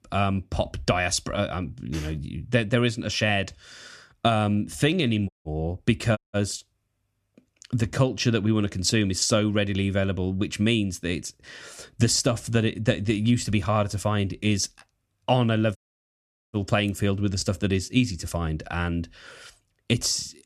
um, pop diaspora um, you know there, there isn't a shared um, thing anymore because the culture that we want to consume is so readily available which means that it's, the stuff that it that, that it used to be harder to find is on a level playing field with the stuff that is easy to find and it's